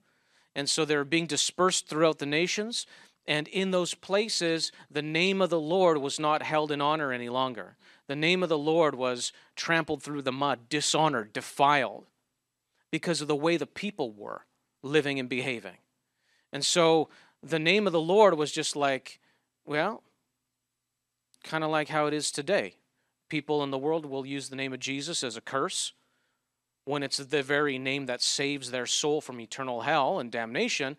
and so they're being dispersed throughout the nations. And in those places, the name of the Lord was not held in honor any longer. The name of the Lord was trampled through the mud, dishonored, defiled because of the way the people were living and behaving. And so the name of the Lord was just like, well, kind of like how it is today. People in the world will use the name of Jesus as a curse. When it's the very name that saves their soul from eternal hell and damnation,